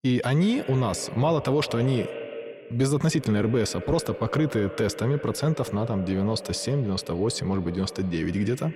И они у нас, мало того, что они безотносительно RBS, а просто покрыты тестами процентов на там, 97, 98, может быть, 99 где-то.